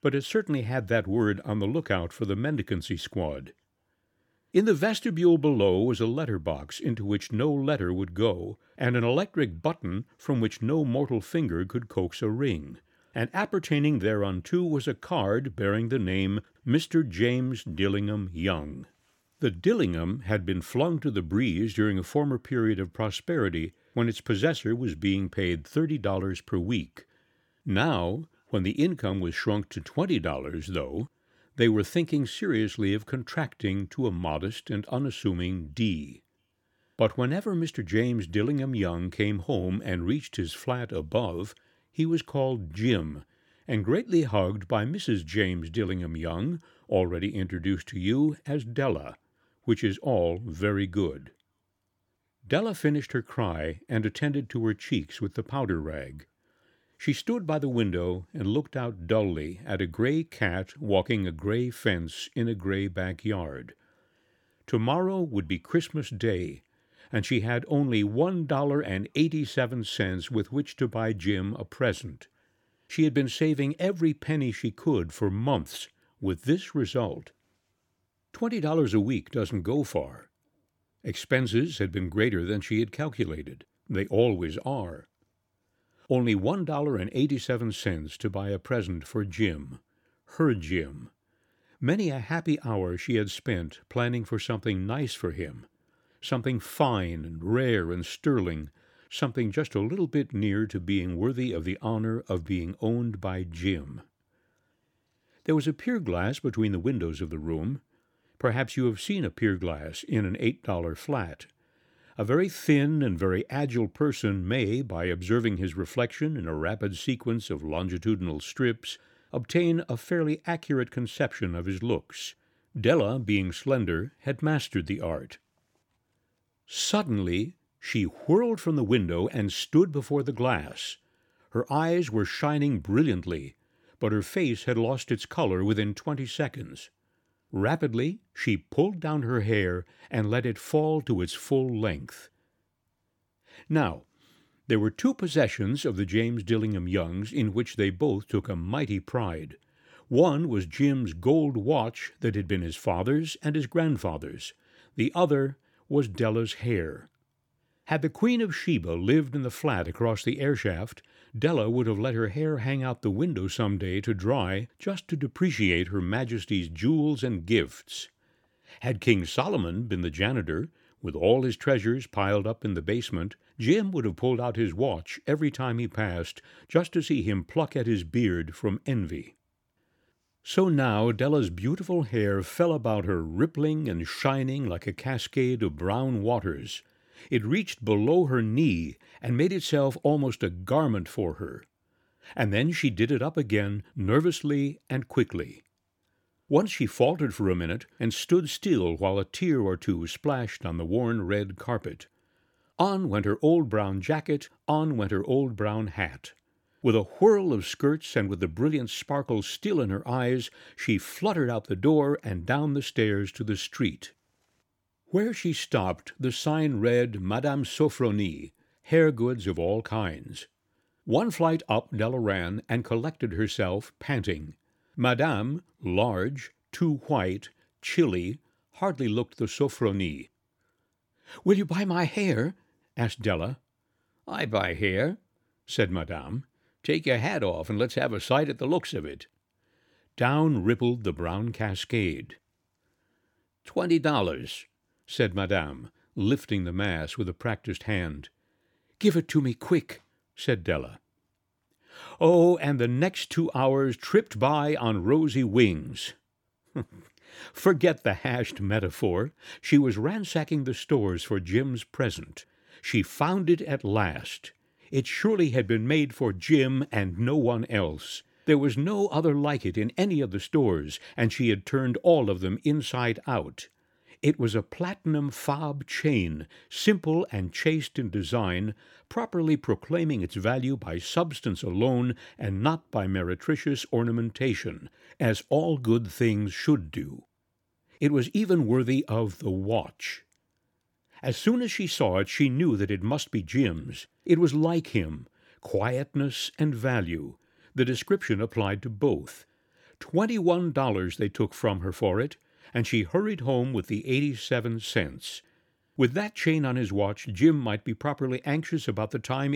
but it certainly had that word on the lookout for the mendicancy squad. In the vestibule below was a letter box into which no letter would go, and an electric button from which no mortal finger could coax a ring, and appertaining thereunto was a card bearing the name Mr. James Dillingham Young. The Dillingham had been flung to the breeze during a former period of prosperity, when its possessor was being paid thirty dollars per week; now, when the income was shrunk to twenty dollars, though, they were thinking seriously of contracting to a modest and unassuming D. But whenever mr james Dillingham Young came home and reached his flat above, he was called Jim, and greatly hugged by mrs james Dillingham Young, already introduced to you as Della. Which is all very good. Della finished her cry and attended to her cheeks with the powder rag. She stood by the window and looked out dully at a gray cat walking a gray fence in a gray backyard. Tomorrow would be Christmas Day, and she had only one dollar and eighty seven cents with which to buy Jim a present. She had been saving every penny she could for months, with this result. Twenty dollars a week doesn't go far. Expenses had been greater than she had calculated. They always are. Only one dollar and eighty seven cents to buy a present for Jim, her Jim. Many a happy hour she had spent planning for something nice for him, something fine and rare and sterling, something just a little bit near to being worthy of the honor of being owned by Jim. There was a pier glass between the windows of the room. Perhaps you have seen a pier glass in an eight dollar flat. A very thin and very agile person may, by observing his reflection in a rapid sequence of longitudinal strips, obtain a fairly accurate conception of his looks. Della, being slender, had mastered the art. Suddenly she whirled from the window and stood before the glass. Her eyes were shining brilliantly, but her face had lost its color within twenty seconds. Rapidly she pulled down her hair and let it fall to its full length. Now, there were two possessions of the james Dillingham Youngs in which they both took a mighty pride. One was Jim's gold watch that had been his father's and his grandfather's; the other was Della's hair. Had the Queen of Sheba lived in the flat across the air shaft, Della would have let her hair hang out the window some day to dry, just to depreciate Her Majesty's jewels and gifts. Had King Solomon been the janitor, with all his treasures piled up in the basement, Jim would have pulled out his watch every time he passed, just to see him pluck at his beard from envy. So now Della's beautiful hair fell about her rippling and shining like a cascade of brown waters. It reached below her knee and made itself almost a garment for her. And then she did it up again nervously and quickly. Once she faltered for a minute and stood still while a tear or two splashed on the worn red carpet. On went her old brown jacket, on went her old brown hat. With a whirl of skirts and with the brilliant sparkle still in her eyes, she fluttered out the door and down the stairs to the street. Where she stopped, the sign read, Madame Sophronie, hair goods of all kinds. One flight up, Della ran and collected herself, panting. Madame, large, too white, chilly, hardly looked the Sophronie. Will you buy my hair? asked Della. I buy hair, said Madame. Take your hat off and let's have a sight at the looks of it. Down rippled the brown cascade. Twenty dollars said madame lifting the mass with a practised hand give it to me quick said della oh and the next two hours tripped by on rosy wings. forget the hashed metaphor she was ransacking the stores for jim's present she found it at last it surely had been made for jim and no one else there was no other like it in any of the stores and she had turned all of them inside out. It was a platinum fob chain, simple and chaste in design, properly proclaiming its value by substance alone and not by meretricious ornamentation, as all good things should do. It was even worthy of the watch. As soon as she saw it, she knew that it must be Jim's. It was like him quietness and value. The description applied to both. Twenty one dollars they took from her for it. And she hurried home with the eighty seven cents with that chain on his watch, Jim might be properly anxious about the time